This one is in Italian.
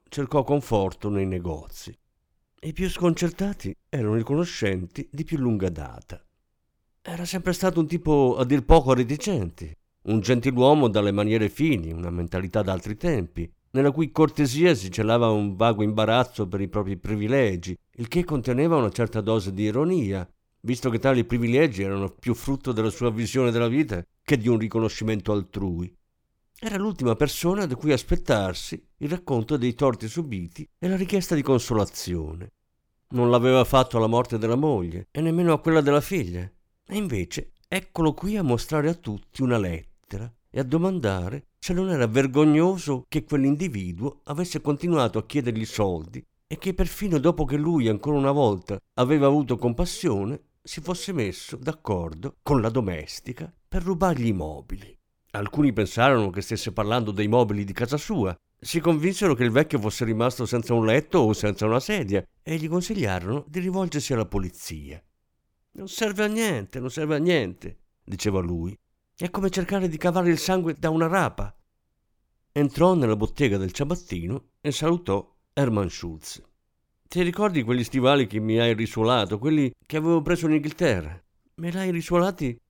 cercò conforto nei negozi. I più sconcertati erano i conoscenti di più lunga data. Era sempre stato un tipo a dir poco reticente, un gentiluomo dalle maniere fini, una mentalità d'altri tempi, nella cui cortesia si celava un vago imbarazzo per i propri privilegi, il che conteneva una certa dose di ironia, visto che tali privilegi erano più frutto della sua visione della vita che di un riconoscimento altrui. Era l'ultima persona da cui aspettarsi il racconto dei torti subiti e la richiesta di consolazione. Non l'aveva fatto alla morte della moglie e nemmeno a quella della figlia. E invece eccolo qui a mostrare a tutti una lettera e a domandare se non era vergognoso che quell'individuo avesse continuato a chiedergli soldi e che perfino dopo che lui ancora una volta aveva avuto compassione si fosse messo d'accordo con la domestica per rubargli i mobili. Alcuni pensarono che stesse parlando dei mobili di casa sua, si convinsero che il vecchio fosse rimasto senza un letto o senza una sedia e gli consigliarono di rivolgersi alla polizia. Non serve a niente, non serve a niente, diceva lui, è come cercare di cavare il sangue da una rapa. Entrò nella bottega del ciabattino e salutò Hermann Schulz. Ti ricordi quegli stivali che mi hai risuolato, quelli che avevo preso in Inghilterra? Me li hai risuolati